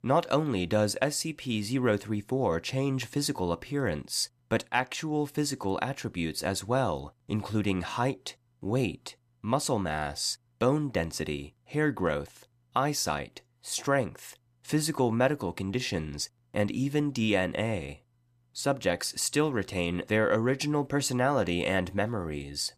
Not only does SCP 034 change physical appearance, but actual physical attributes as well, including height, weight, muscle mass, bone density, hair growth, eyesight, strength, physical medical conditions, and even DNA. Subjects still retain their original personality and memories.